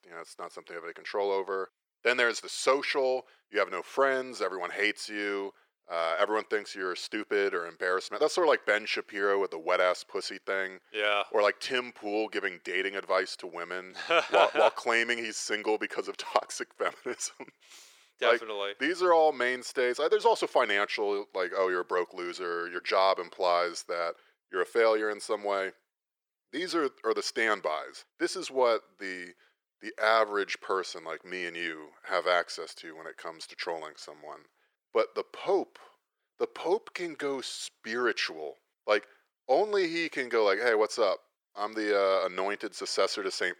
you know it's not something I have any control over. Then there's the social. You have no friends. Everyone hates you. Uh, everyone thinks you're stupid or embarrassment. That's sort of like Ben Shapiro with the wet ass pussy thing. Yeah. Or like Tim Pool giving dating advice to women while, while claiming he's single because of toxic feminism. Definitely. Like, these are all mainstays. There's also financial. Like, oh, you're a broke loser. Your job implies that you're a failure in some way. These are are the standbys. This is what the the average person, like me and you, have access to when it comes to trolling someone, but the Pope, the Pope can go spiritual. Like only he can go. Like, hey, what's up? I'm the uh, anointed successor to Saint